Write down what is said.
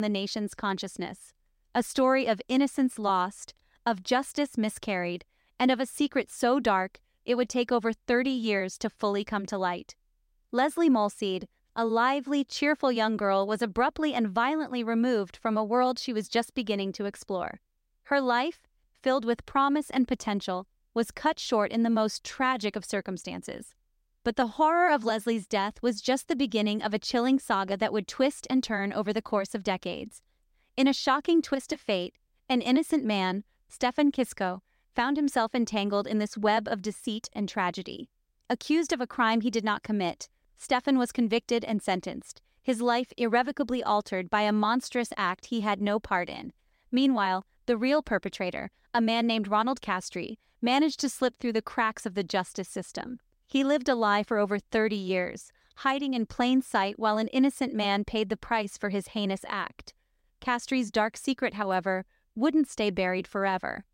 the nation's consciousness: a story of innocence lost, of justice miscarried, and of a secret so dark it would take over 30 years to fully come to light. Leslie Molseed, a lively, cheerful young girl was abruptly and violently removed from a world she was just beginning to explore. Her life, filled with promise and potential, was cut short in the most tragic of circumstances. But the horror of Leslie's death was just the beginning of a chilling saga that would twist and turn over the course of decades. In a shocking twist of fate, an innocent man, Stefan Kisco, found himself entangled in this web of deceit and tragedy. Accused of a crime he did not commit, Stefan was convicted and sentenced, his life irrevocably altered by a monstrous act he had no part in. Meanwhile, the real perpetrator, a man named Ronald Castry, managed to slip through the cracks of the justice system. He lived a lie for over 30 years, hiding in plain sight while an innocent man paid the price for his heinous act. Castry's dark secret, however, wouldn't stay buried forever.